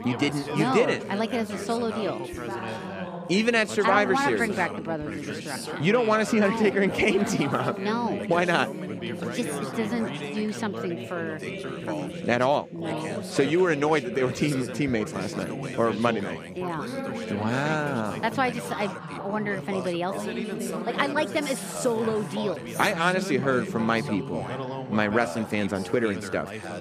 You didn't. You no, didn't. I like it as a solo deal. Even at Survivor I don't want to Series, bring back the Brothers of Destruction. You don't want to see Undertaker no. and Kane team up. No. Why not? It's just it doesn't do something for for me at all. No. So you were annoyed that they were team, teammates last night or Monday night. Yeah. Wow. That's why I just I wondered if anybody else. Like I like them as solo deals. I honestly heard from my people, my wrestling fans on Twitter and stuff,